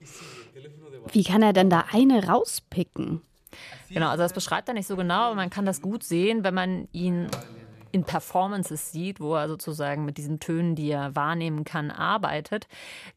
Wie kann er denn da eine rauspicken? Genau, also das beschreibt er nicht so genau, aber man kann das gut sehen, wenn man ihn in Performances sieht, wo er sozusagen mit diesen Tönen, die er wahrnehmen kann, arbeitet.